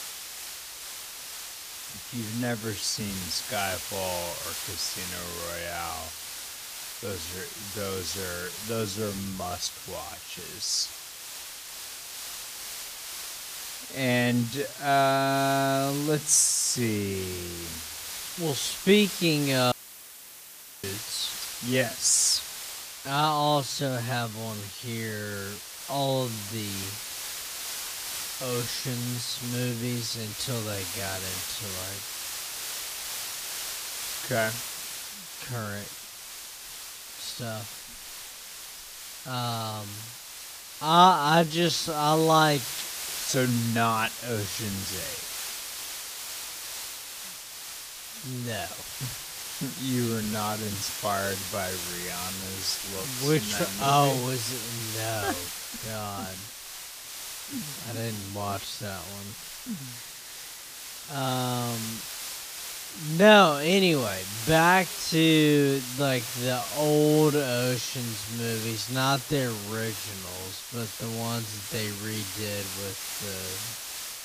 If you've never seen Skyfall or Casino Royale, those are, those are, those are must watches. And, uh, let's see. Well, speaking of suits. Yes. I also have on here all of the Oceans movies until they got into like current stuff. Um, I just I like so not Ocean's Eight. No, you were not inspired by Rihanna's looks. Which in that oh movie? was it? no God, I didn't watch that one. Um, no, anyway, back to like the old Ocean's movies, not the originals, but the ones that they redid with the,